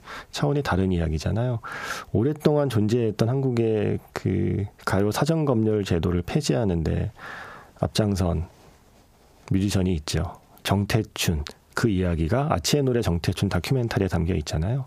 차원이 다른 이야기잖아요. 오랫동안 존재했던 한국의 그 가요 사전검열 제도를 폐지하는데 앞장선 뮤지션이 있죠 정태춘 그 이야기가 아치의 노래 정태춘 다큐멘터리에 담겨 있잖아요